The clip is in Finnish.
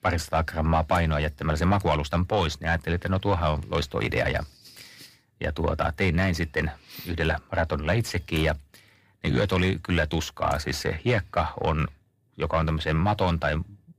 parista grammaa painoa jättämällä sen makualustan pois, niin ajattelin, että no tuohan on loisto idea. Ja, ja tuota, tein näin sitten yhdellä ratonilla itsekin ja ne yöt oli kyllä tuskaa. Siis se hiekka on, joka on tämmöisen maton tai